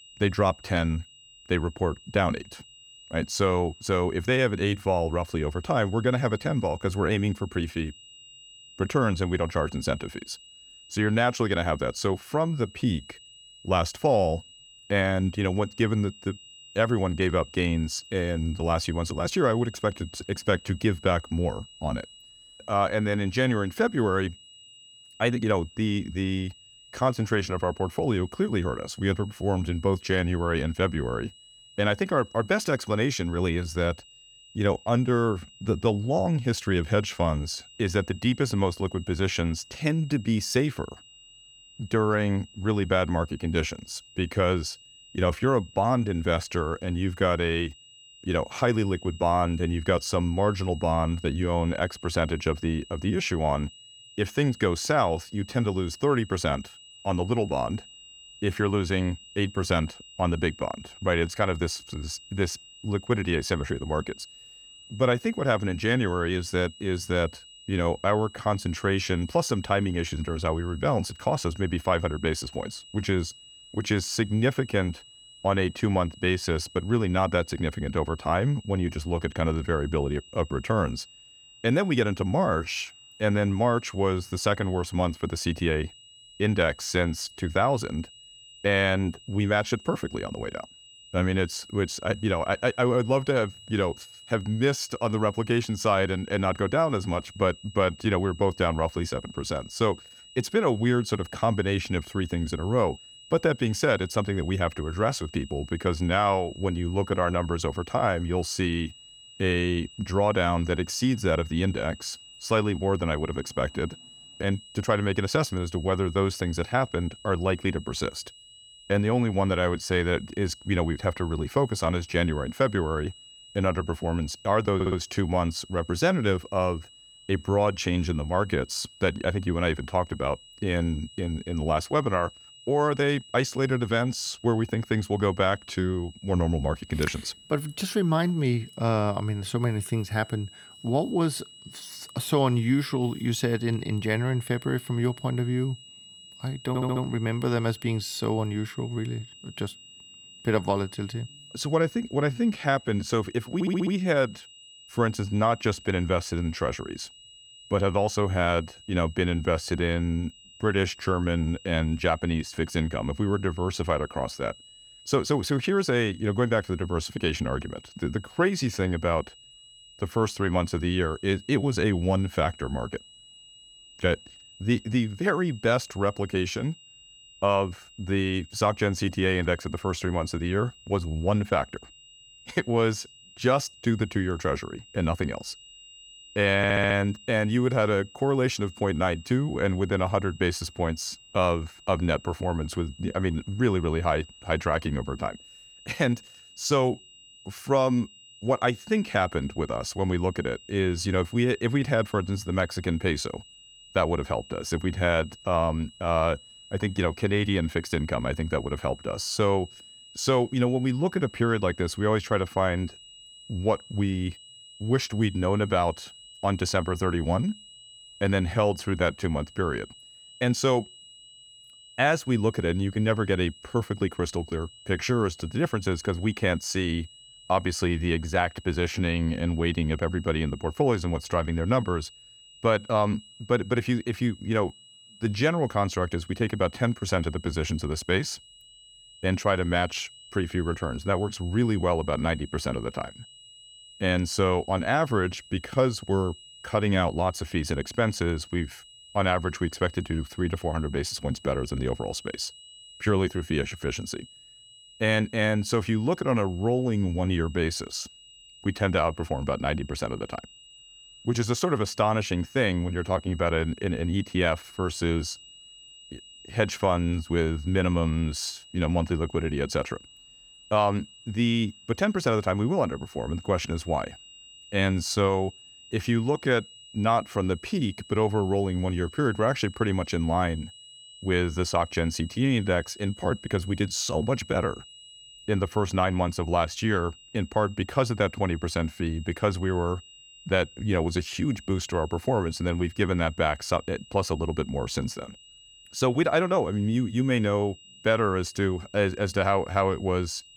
They drop ten, they report down eight. Right. So so if they have an eight fall roughly over time, we're gonna have a ten ball because we're aiming for pre-fee returns and we don't charge incentive fees. So you're naturally gonna have that. So from the peak last fall, and you know, what, given that the, everyone gave up gains in the last few months of last year, I would expect to expect to give back more on it. Uh, and then in January and February, I think you know, the, the concentration of our portfolio clearly hurt us. We underperformed in both January and February. And I think our, our best explanation really is that, you know, under the, the long history of hedge funds is that the deepest and most liquid positions tend to be safer during really bad market conditions. Because, you know, if you're a bond investor and you've got a, you know, highly liquid bond and you've got some marginal bond that you own X percentage of the, of the issue on, if things go south, you tend to lose 30% on the little bond if you're losing 8% on the big bond, right? it's kind of this, this, this liquidity asymmetry of the markets. but i think what happened in january is that, is that you know, our concentration plus some timing issues in terms of how we rebalance, it cost us maybe 500 basis points, which is, which is significant on a two-month basis, but really not that significant over time when you just look at kind of the variability of, of returns. and then we get into march, and then march was the second worst month for the cta index since 2000. And we matched it perfectly on the way down. I mean, it's, which, you know, I, I, I would love to have, you know, have missed on the replication side and, and not go down as much, but, but you know, we we're both down roughly 7%. So it's been a weird sort of combination of three things in a row. But that being said, it's something that we have to address with people because now when you look at our numbers over time, you'll see a drawdown that exceeds that of the index, slightly more than I would have expected. And to try to make an assessment as to whether those things that happened are likely to persist and the only one that i would say that is you know we'd have to really focus on is january and february in underperformance are those two months representative of a broad change in the markets that i think you and i even talked about in, in in the last webinar or are they isolated events where we think things will go back to more normal market conditions but just remind me uh, i mean so many things happened. what was so unusual you said in, in january and february from your point of view I don't remember them as being so unusual, really, just a bit of volatility so what i think what I think happened so if, if we had for instance, not just been invested in treasuries but had also had you know been invested in British, German, and Japanese fixed income, if we were diversified across that so so so here's a you know going back to the diversification argument the, the crazy thing about the first three months of the year is it was a one factor market Okay? the the very best replication of the sockgen cta index at the first three months of the year was one factor it was just to the two-year treasury and nothing else and and you would have a correlation of 0.92 and within 100 basis points of, of net performance with i mean really really high high tracking over time and so from what i think happened with us when we look at it is you know if we if we would had for instance the mexican peso that would have helped us if we'd had um uh, I think you know Canadian fixed income. I think that would have helped us. So, so you know, when we look at a period like this, we always try to find what we wished we'd known about on December thirty-one, and then held through that two-month period. And so, as we look at it, and you can never get a perfectly crystal-clear picture as to the differences because we can't see obviously the exact positioning and weighting of everybody in the portfolios and what's driving their numbers. But um, but but if you if you you know. The general construct is we take about ten percent of the positions of the space, and try to match pretty few returns. And that works really well about ninety percent of the time, and so on average, because we're cutting out lots of fees and expenses, we've on average we expect it to do three to four hundred basis points better than the overall space, purely through fee efficiency, and and so if you look at it on a rolling one year basis, we tend to outperform about ninety percent of the time which is a sort of astonishing thing when you're talking about an, an etf versus hedge funds with minimums, you know, monthly liquidity, et cetera. Um, the, but 10% of the time we will underperform. and the question is why. and so if you look at not from the peak, but over a rolling one-year period, we're actually pretty much in line with the Sock Gen cta index, in part because we did so much better in the first nine months of last year, in part because of that 20% fee, because we were, that you know was a huge boost to our performance, and then we've given that back plus a little bit more since then. So we—I don't know. I mean, you—you you may know better as to as, as to how how it was